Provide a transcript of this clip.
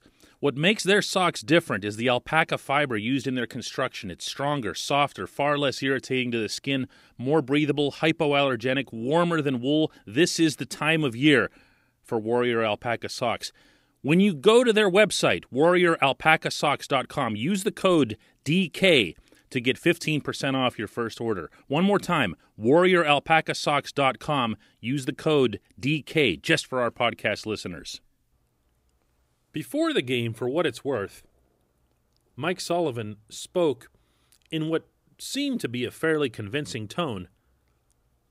What makes their socks different is the alpaca fiber used in their construction. It's stronger, softer, far less irritating to the skin, more breathable, hypoallergenic, warmer than wool. This is the time of year for Warrior Alpaca Socks. When you go to their website, warrioralpacasocks.com, use the code DK. To get 15% off your first order. One more time, warrioralpacasocks.com. Use the code DK just for our podcast listeners. Before the game, for what it's worth, Mike Sullivan spoke in what seemed to be a fairly convincing tone